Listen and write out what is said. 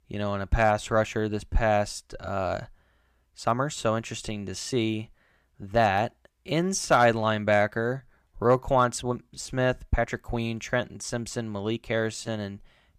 you know, in a pass rusher this past uh, summer. So interesting to see. That inside linebacker, Roquan Smith, Patrick Queen, Trenton Simpson, Malik Harrison, and